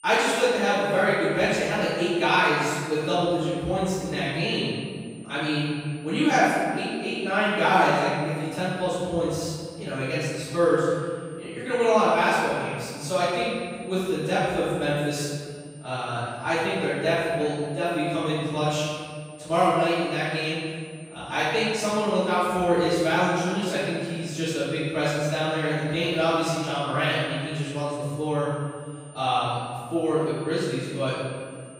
i just feel like they have a very good bench. they had like eight guys with double digit points in that game. i mean, when you have eight, eight, nine guys that can give you 10 plus points, you know, against the spurs, you know, you're going to win a lot of basketball games. and so i think with the depth of memphis, uh, i think their depth will definitely come in clutch. Tomorrow night in that game, uh, I think someone to look out for is Valanchunas. I think he's just a big presence down there in the paint. And obviously, John Morant, I mean, he just runs the floor um, for the Grizzlies. But,